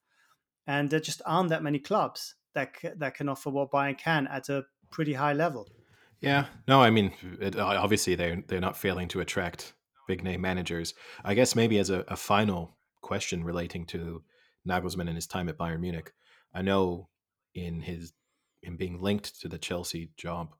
And there just aren't that many clubs that, c- that can offer what Bayern can at a pretty high level. Yeah. No, I mean, it, obviously they are not failing to attract big name managers. I guess maybe as a, a final question relating to Nagelsmann and his time at Bayern Munich, I know in his in being linked to the Chelsea job,